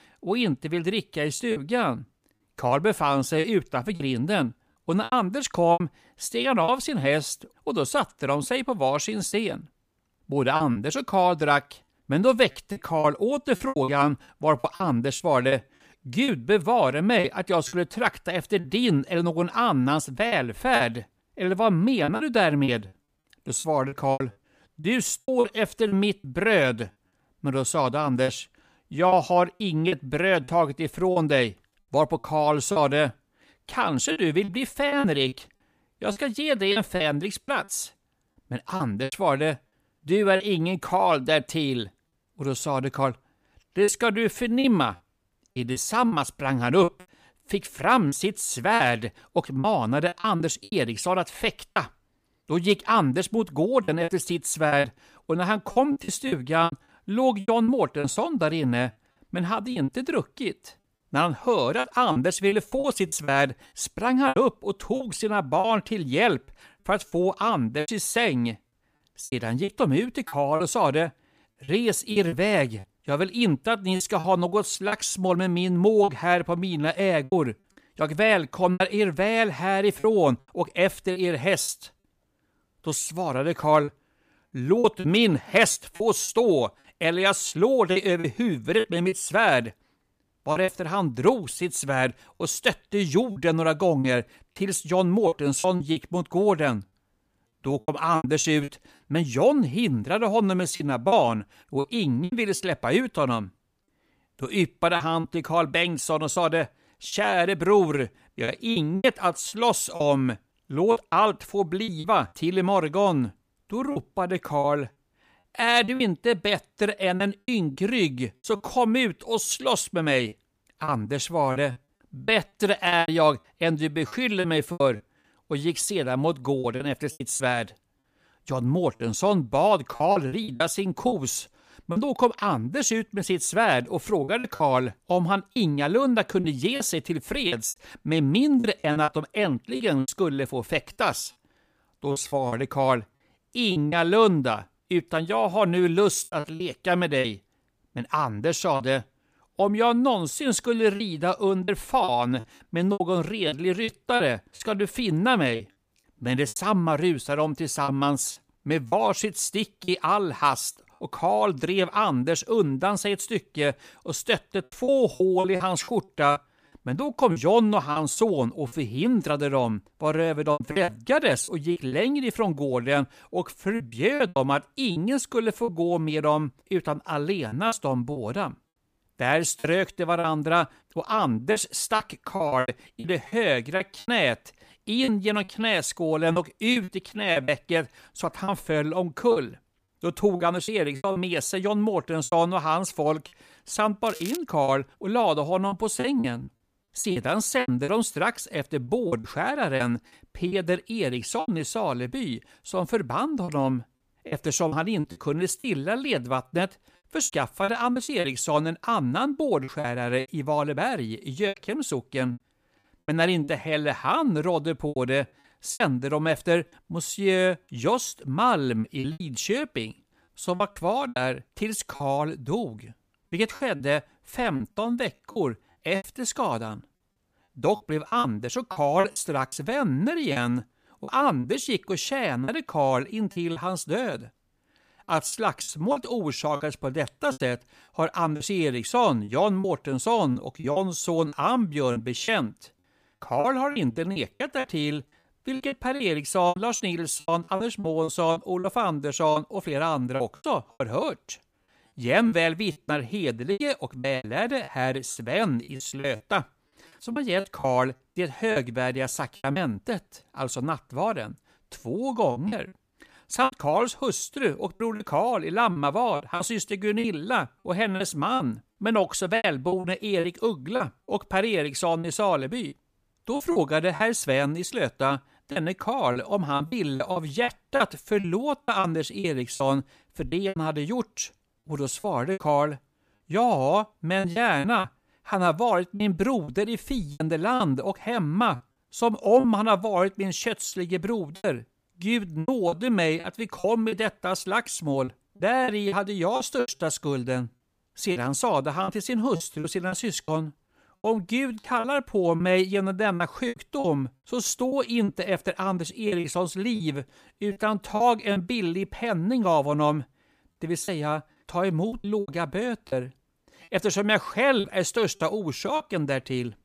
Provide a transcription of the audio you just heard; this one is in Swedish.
och inte vill dricka i stugan.” Karl befann sig utanför grinden och när Anders kom steg han av sin häst och då satte de sig på varsin sten. Både Anders och Karl drack, men då väckte Karl åter frågan varpå Anders svarade ”Gud bevare mig att jag skulle trakta efter din eller någon annans välfärd, eller vad menar du därmed?” Då svarade Karl. ”Du står efter mitt bröd!” Men då sade Anders ”Jag har inget bröd tagit ifrån dig!” Varpå Karl sade ”Kanske du vill bli fenrik. Jag ska ge dig en fänriksplats!” Men Anders svarade ”Du är ingen Karl därtill!” Och då sade Karl ”Det ska du förnimma!” I detsamma sprang han upp, fick fram sitt svärd och manade Anders Eriksson att fäkta. Då gick Anders mot gården efter sitt svärd och när han kom till stugan låg John Mårtensson där inne men hade inte druckit. När han hörde att Anders ville få sitt svärd sprang han upp och tog sina barn till hjälp för att få Anders i säng. Sedan gick de ut till Karl och sade ”Res er väg! Jag vill inte att ni ska ha något slagsmål med min måg här på mina ägor. Jag välkomnar er väl härifrån och efter er häst. Då svarade Karl, ”Låt min häst få stå, eller jag slår dig över huvudet med mitt svärd!”, varefter han drog sitt svärd och stötte jorden några gånger tills John Mårtensson gick mot gården. Då kom Anders ut, men John hindrade honom med sina barn och ingen ville släppa ut honom. Då yppade han till Carl Bengtsson och sade ”Käre bror, vi har inget att slåss om!” ”Låt allt få bliva till i morgon. Då ropade Karl. ”Är du inte bättre än en ynkrygg, så kom ut och slåss med mig!” Anders svarade ”Bättre är jag än du beskyller mig för” och gick sedan mot gården efter sitt svärd. John Mårtensson bad Karl rida sin kos men då kom Anders ut med sitt svärd och frågade Karl om han ingalunda kunde ge sig till freds med mindre än att de äntligen skulle få fäktas. Då svarade Karl ”Ingalunda, utan jag har nu lust att leka med dig”. Men Anders sa det, ”Om jag någonsin skulle rida under fan med någon redlig ryttare, ska du finna mig”. Men detsamma rusar de tillsammans med varsitt sitt stick i all hast och Karl drev Anders undan sig ett stycke och stötte två hål i hans skjorta. Men då kom John och hans son och förhindrade dem varöver de vredgades och gick längre ifrån gården och förbjöd dem att ingen skulle få gå med dem utan alenas de båda. Där strökte varandra och Anders stack Karl i det högra knät in genom knäskålen och ut i knävecket så att han föll omkull. Då tog Anders Eriksson med sig John Mårtensson och hans folk samt bar in Karl och lade honom på sängen. Sedan sände de strax efter bådskäraren- Peder Eriksson i Saleby som förband honom. Eftersom han inte kunde stilla ledvattnet förskaffade Anders Eriksson en annan bårdskärare i Valeberg i Gökhelms Men när inte heller han rådde på det sände de efter Monsieur Jost Malm i Lidköping, som var kvar där tills Carl dog, vilket skedde 15 veckor efter skadan. Dock blev Anders och Carl strax vänner igen och Anders gick och tjänade Carl intill hans död. Att slagsmålet orsakades på detta sätt har Anders Eriksson, Jan Mårtensson och Jansson Ambjörn bekänt. Carl har inte nekat därtill vilket Per Eriksson, Lars Nilsson, Anders Månsson, Olof Andersson och flera andra också har hört. Jämväl vittnar hederlige och välärde herr Sven i Slöta som har gett Karl det högvärdiga sakramentet, alltså nattvarden, två gånger. Samt Karls hustru och broder Karl i Lammavad, hans syster Gunilla och hennes man, men också välborne Erik Uggla och Per Eriksson i Saleby. Då frågade herr Sven i Slöta denne Karl om han ville av hjärtat förlåta Anders Eriksson för det han hade gjort och då svarade Karl ”Ja, men gärna. Han har varit min broder i fiendeland och hemma, som om han har varit min köttslige broder. Gud nåde mig att vi kom i detta slagsmål. Där i hade jag största skulden.” Sedan sade han till sin hustru och sina syskon ”Om Gud kallar på mig genom denna sjukdom, så stå inte efter Anders Erikssons liv utan tag en billig penning av honom, det vill säga ta emot låga böter, eftersom jag själv är största orsaken därtill.”